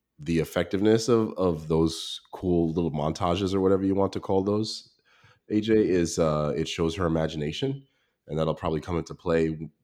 the effectiveness of of those cool little montages or whatever you want to call those aj is uh it shows her imagination and that'll probably come into play